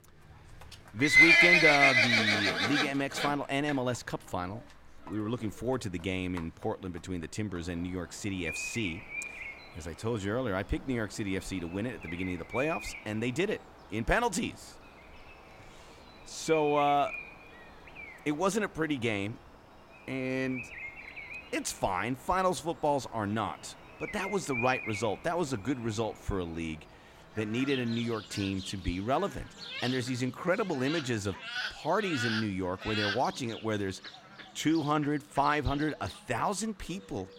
This weekend, uh, the Liga MX final and MLS Cup final we were looking forward to the game in portland between the timbers and new york city fc as i told you earlier i picked new york city fc to win it at the beginning of the playoffs and they did it in penalties so uh, it wasn't a pretty game and it's fine finals footballs are not but that was the right result that was a good result for a league that needed a new york team to be relevant and there's these incredible images of parties in new york where they're watching it where there's 200, 500, 1,000 people